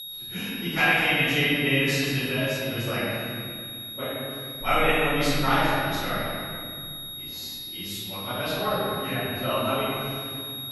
he kinda of came to Jaden Davis's defense and he was like, What why would anyone be surprised that he's starting? He's He's one of my best cornerbacks. Yeah. So I mean,